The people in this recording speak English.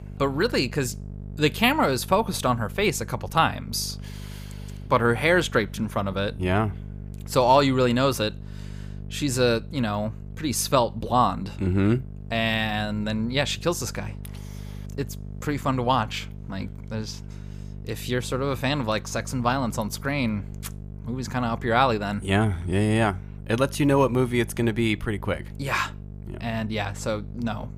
but really because the camera is focused on her face a couple times but her hair is draped in front of it yeah so all you really know is that she's a you know pretty svelte blonde Mm-hmm. and then yeah she kills this guy it's pretty fun to watch like there's if you're sort of a fan of like sex and violence on screen movie's kind of up your alley then yeah, yeah yeah yeah it lets you know what movie it's going to be pretty quick yeah. yeah and yeah so no